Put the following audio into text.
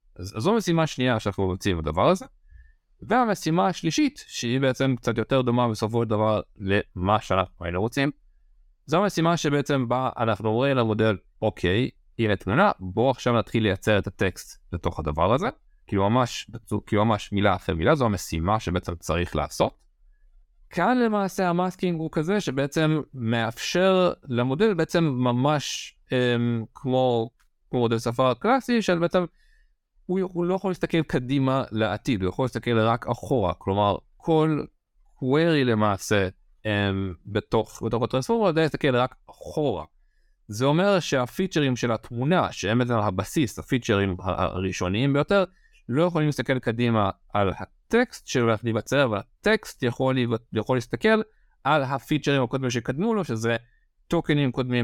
אז, אז זו משימה שנייה שאנחנו רוצים בדבר הזה. והמשימה השלישית, שהיא בעצם קצת יותר דומה בסופו של דבר למה שאנחנו היינו רוצים, זו המשימה שבעצם באה אנחנו אומרים לא למודל אוקיי, יהיה התמנה, בואו עכשיו נתחיל לייצר את הטקסט לתוך הדבר הזה, כי הוא ממש, זו, כי הוא ממש מילה אחרי מילה, זו המשימה שבעצם צריך לעשות. כאן למעשה המאסקינג הוא כזה שבעצם מאפשר למודל בעצם ממש אמ, כמו, כמו מודל שפה קלאסי, שבעצם הוא לא יכול להסתכל קדימה לעתיד, הוא יכול להסתכל רק אחורה, כלומר כל query למעשה בתוך, בתוך הטרנספורמר, זה נסתכל רק אחורה. זה אומר שהפיצ'רים של התמונה, שהם אתם הבסיס, הפיצ'רים הראשוניים ביותר, לא יכולים להסתכל קדימה על הטקסט שהולך להיווצר, הטקסט יכול, יכול להסתכל על הפיצ'רים הקודמים שקדמו לו, שזה טוקנים